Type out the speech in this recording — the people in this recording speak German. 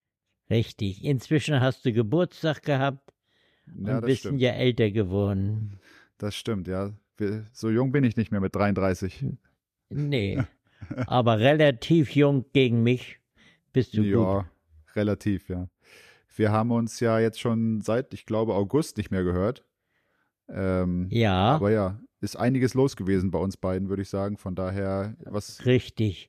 Richtig. Inzwischen hast du Geburtstag gehabt und ja, bist ja älter geworden. Das stimmt, ja. Wir, so jung bin ich nicht mehr mit 33. Nee. aber relativ jung gegen mich bist du. Ja, relativ, ja. Wir haben uns ja jetzt schon seit, ich glaube, August nicht mehr gehört. Ähm, ja. Aber ja, ist einiges los gewesen bei uns beiden, würde ich sagen. Von daher, was. Richtig.